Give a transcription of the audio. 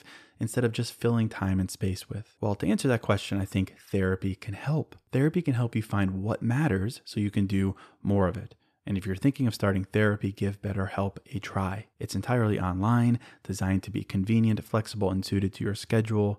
instead of just filling time and space with? Well, to answer that question, I think therapy can help. Therapy can help you find what matters so you can do more of it. And if you're thinking of starting therapy, give BetterHelp a try. It's entirely online, designed to be convenient, flexible, and suited to your schedule.